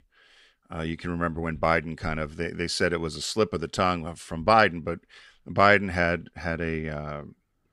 Uh, you can remember when Biden kind of they, they said it was a slip of the tongue from Biden, but Biden had had a, uh,